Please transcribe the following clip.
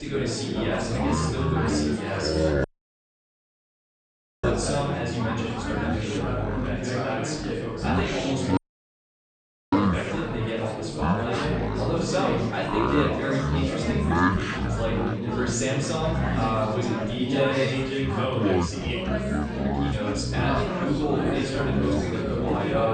with the radio on listening to this station featuring the Ag Information Network news. If you'd like to deliver information about your terrific